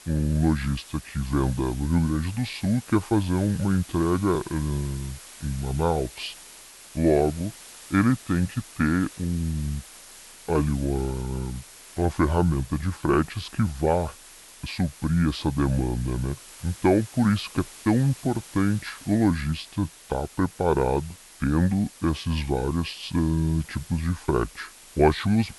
um lojista que venda no Rio Grande do Sul e quer fazer uma entrega uh, em Manaus. Logo, ele tem que ter um, ali uma, uma ferramenta de fretes que vá suprir essa demanda. Né? Então, por isso que é tão importante o lojista estar tá preparado, tendo esses vários uh, tipos de frete. Ótimos